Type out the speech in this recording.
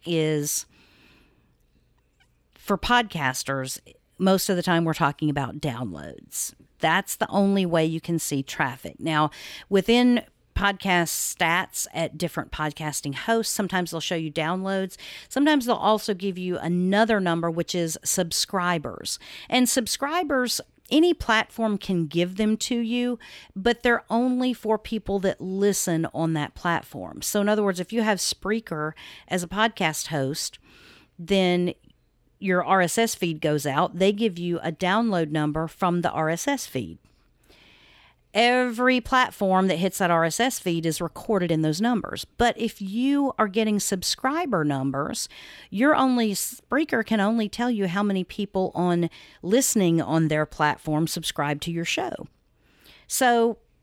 is for podcasters, most of the time we're talking about downloads. That's the only way you can see traffic. Now, within podcast stats at different podcasting hosts, sometimes they'll show you downloads. Sometimes they'll also give you another number which is subscribers. And subscribers any platform can give them to you, but they're only for people that listen on that platform. So, in other words, if you have Spreaker as a podcast host, then your RSS feed goes out. They give you a download number from the RSS feed. Every platform that hits that RSS feed is recorded in those numbers. But if you are getting subscriber numbers, your only Spreaker can only tell you how many people on listening on their platform subscribe to your show. So